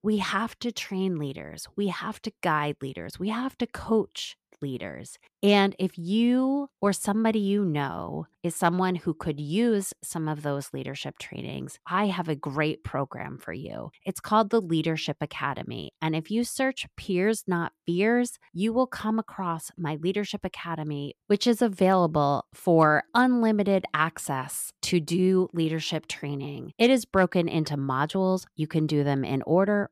We have to train leaders. We have to guide leaders. We have to coach leaders. And if you or somebody you know is someone who could use some of those leadership trainings, I have a great program for you. It's called the Leadership Academy. And if you search peers, not fears, you will come across my Leadership Academy, which is available for or unlimited access to do leadership training. It is broken into modules. You can do them in order